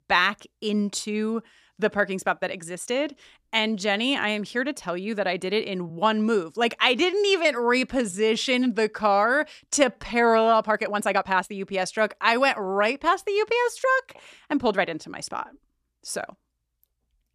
back into. The parking spot that existed. And Jenny, I am here to tell you that I did it in one move. Like, I didn't even reposition the car to parallel park it once I got past the UPS truck. I went right past the UPS truck and pulled right into my spot. So,